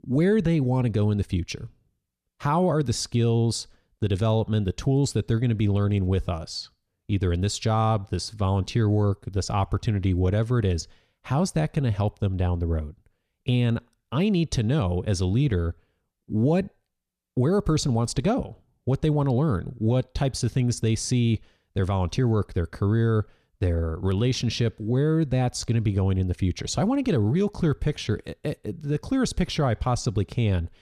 where they want to go in the future. How are the skills, the development, the tools that they're going to be learning with us, either in this job, this volunteer work, this opportunity, whatever it is, how's that going to help them down the road? And I need to know, as a leader, what, where a person wants to go, what they want to learn, what types of things they see their volunteer work, their career. Their relationship, where that's going to be going in the future. So, I want to get a real clear picture, the clearest picture I possibly can,